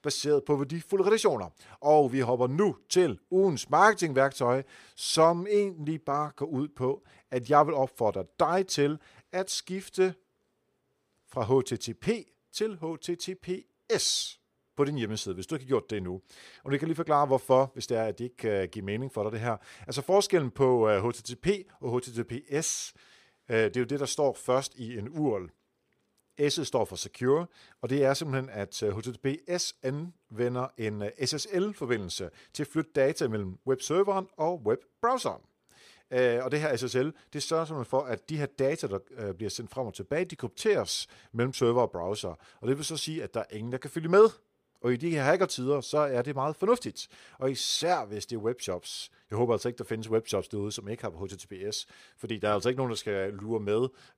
baseret på værdifulde relationer. Og vi hopper nu til Ugens marketingværktøj, som egentlig bare går ud på, at jeg vil opfordre dig til, at skifte fra HTTP til HTTPS på din hjemmeside, hvis du ikke har gjort det nu, Og du kan lige forklare, hvorfor, hvis det er, at det ikke kan give mening for dig det her. Altså forskellen på HTTP og HTTPS, det er jo det, der står først i en URL. S står for Secure, og det er simpelthen, at HTTPS anvender en SSL-forbindelse til at flytte data mellem webserveren og webbrowseren. Uh, og det her SSL, det sørger simpelthen for, at de her data, der uh, bliver sendt frem og tilbage, de krypteres mellem server og browser. Og det vil så sige, at der er ingen, der kan følge med. Og i de her hacker-tider, så er det meget fornuftigt. Og især, hvis det er webshops. Jeg håber altså ikke, der findes webshops derude, som ikke har på HTTPS. Fordi der er altså ikke nogen, der skal lure med